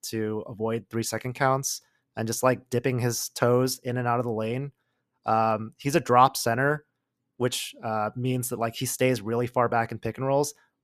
to avoid three-second counts and just, like, dipping his toes in and out of the lane. Um, he's a drop center, which uh, means that, like, he stays really far back in pick and rolls.